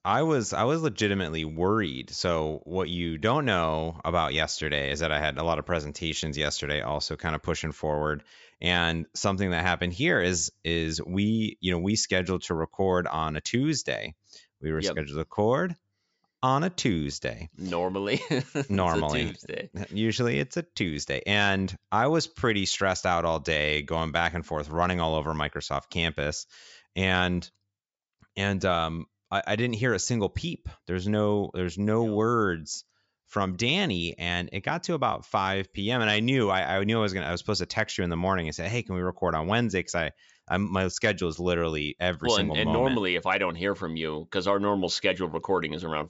I was I was legitimately worried. So what you don't know about yesterday is that I had a lot of presentations yesterday also kind of pushing forward and something that happened here is is we, you know, we scheduled to record on a Tuesday. We were yep. scheduled to record on a Tuesday. Normally, normally. It's Tuesday. Usually it's a Tuesday. And I was pretty stressed out all day going back and forth running all over Microsoft campus and and um I didn't hear a single peep. There's no, there's no, no words from Danny, and it got to about five p.m. and I knew, I, I knew I was going I was supposed to text you in the morning and say, hey, can we record on Wednesday? Because I, I'm, my schedule is literally every well, single. Well, and, and moment. normally if I don't hear from you, because our normal scheduled recording is around